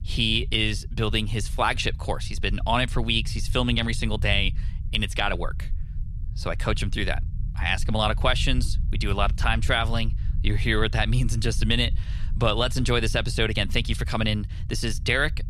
he is building his flagship course. He's been on it for weeks. He's filming every single day, and it's gotta work. So I coach him through that. I ask him a lot of questions. We do a lot of time traveling. You'll hear what that means in just a minute. But let's enjoy this episode again. Thank you for coming in. This is Derek